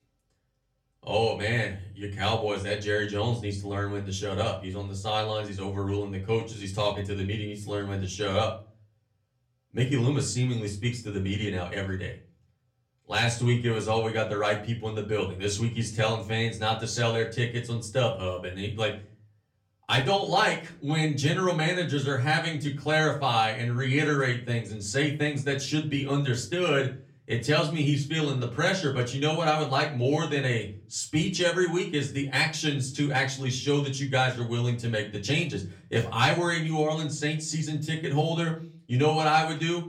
oh man you cowboys that jerry jones needs to learn when to shut up he's on the sidelines he's overruling the coaches he's talking to the media he needs to learn when to shut up mickey loomis seemingly speaks to the media now every day last week it was all we got the right people in the building this week he's telling fans not to sell their tickets on stubhub and he like I don't like when general managers are having to clarify and reiterate things and say things that should be understood. It tells me he's feeling the pressure. But you know what I would like more than a speech every week is the actions to actually show that you guys are willing to make the changes. If I were a New Orleans Saints season ticket holder, you know what I would do?